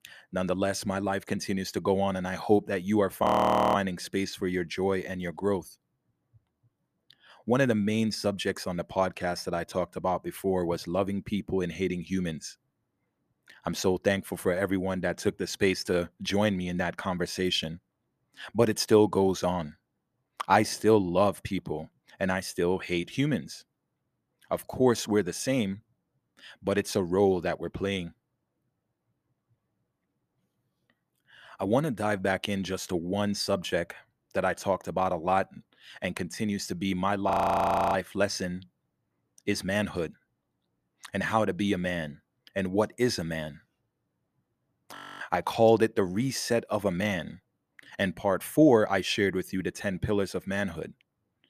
Nonetheless, my life continues to go on, and I hope that you are finding space for your joy and your growth. One of the main subjects on the podcast that I talked about before was loving people and hating humans. I'm so thankful for everyone that took the space to join me in that conversation, but it still goes on. I still love people and I still hate humans. Of course, we're the same, but it's a role that we're playing. I want to dive back in just to one subject that I talked about a lot. And continues to be my life lesson is manhood and how to be a man and what is a man. I called it the reset of a man. And part four, I shared with you the 10 pillars of manhood.